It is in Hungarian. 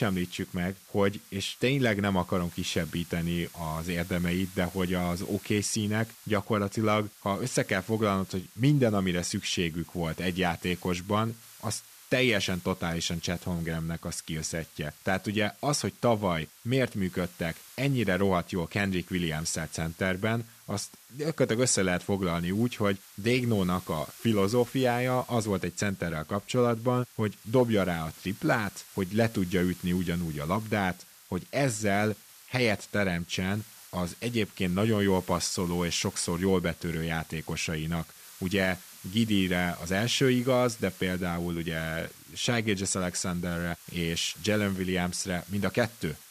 említsük meg, hogy, és tényleg nem akarunk kisebbíteni az érdemeit, de hogy hogy az oké okay színek gyakorlatilag, ha össze kell foglalnod, hogy minden, amire szükségük volt egy játékosban, az teljesen totálisan Chad hangremnek az kioszettje. Tehát ugye, az, hogy tavaly miért működtek ennyire rohadt jól Kendrick williams centerben, azt gyakorlatilag össze lehet foglalni úgy, hogy Degnónak a filozófiája az volt egy centerrel kapcsolatban, hogy dobja rá a triplát, hogy le tudja ütni ugyanúgy a labdát, hogy ezzel helyet teremtsen, az egyébként nagyon jól passzoló és sokszor jól betörő játékosainak, ugye, Gidire az első igaz, de például, ugye, Ságédzes Alexanderre és Jelen Williamsre mind a kettő